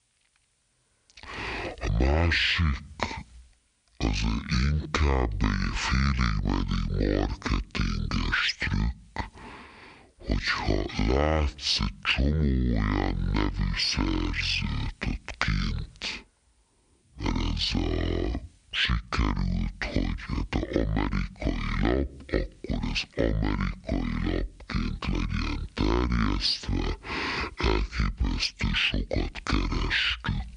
a másik az inkább egy félig-meddig marketinges trükk, hogyha látsz egy csomó olyan nevű szerzőt ott kint, mert ez a sikerült, hogy hát az amerikai lap, akkor ez amerikai lapként legyen terjesztve. Elképesztő sokat